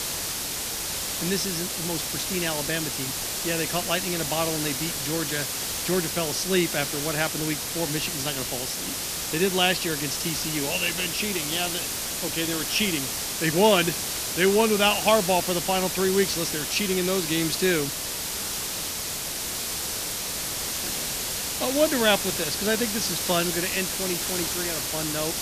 And this isn't the most pristine Alabama team. Yeah, they caught lightning in a bottle and they beat Georgia. Georgia fell asleep after what happened the week before. Michigan's not going to fall asleep. They did last year against TCU. Oh, they've been cheating. Yeah. They, okay, they were cheating. They won. They won without hardball for the final three weeks, unless they were cheating in those games, too. There you go. I wanted to wrap with this because I think this is fun. We're going to end 2023 on a fun note.